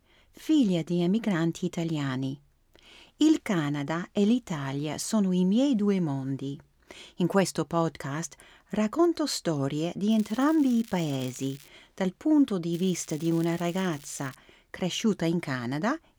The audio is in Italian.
figlia di emigranti italiani. Il Canada e l'Italia sono i miei due mondi. In questo podcast racconto storie di entrambi i paesi dal punto di vista di una ragazza cresciuta in Canada